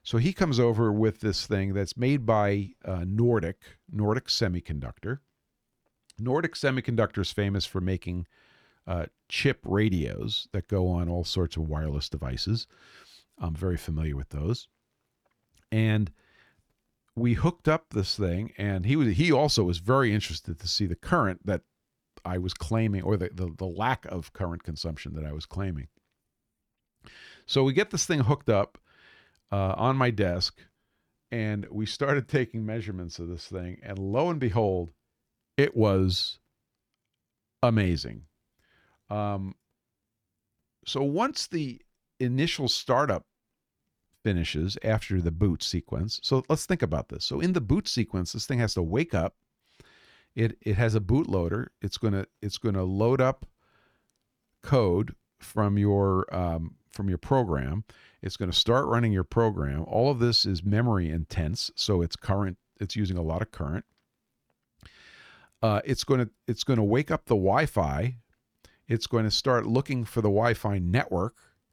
So he comes over with this thing that's made by Nordic, Nordic Semiconductor. Nordic Semiconductor is famous for making. Uh, chip radios that go on all sorts of wireless devices i'm very familiar with those and we hooked up this thing and he was he also was very interested to see the current that i was claiming or the the, the lack of current consumption that i was claiming so we get this thing hooked up uh on my desk and we started taking measurements of this thing and lo and behold it was amazing um so once the initial startup finishes after the boot sequence. So let's think about this. So in the boot sequence, this thing has to wake up. It it has a bootloader. It's gonna it's gonna load up code from your um, from your program. It's gonna start running your program. All of this is memory intense, so it's current, it's using a lot of current. Uh, it's gonna it's gonna wake up the Wi-Fi. It's going to start looking for the Wi Fi network,